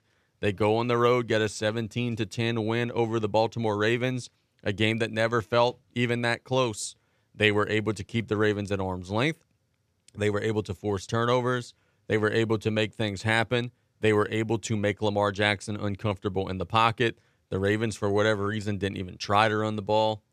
they go on the road get a 17 to 10 win over the baltimore ravens a game that never felt even that close they were able to keep the ravens at arm's length they were able to force turnovers they were able to make things happen they were able to make lamar jackson uncomfortable in the pocket the ravens for whatever reason didn't even try to run the ball